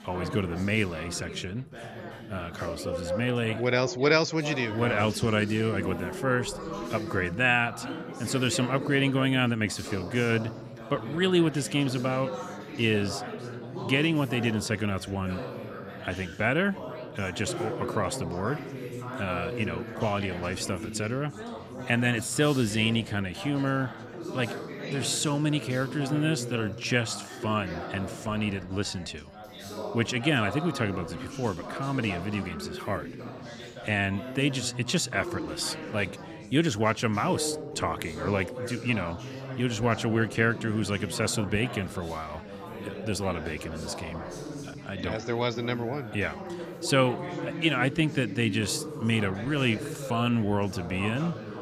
always go to the melee section. Uh, Carlos loves his melee. What else? What else would you do? What Carlos? else would I do? I go there first. Upgrade that, and so there's some upgrading going on that makes it feel good. But really, what this game's about is getting what they did in Psychonauts one, I think, better uh, just o- across the board. Uh, you know, quality of life stuff, etc. And then it's still the zany kind of humor, like. There's so many characters in this that are just fun and funny to listen to, which again I think we talked about this before. But comedy and video games is hard, and they just—it's just effortless. Like you'll just watch a mouse talking, or like do you know you'll just watch a weird character who's like obsessed with bacon for a while. There's a lot of bacon in this game. I don't as there was the number one. Yeah, so you know I think that they just made a really fun world to be in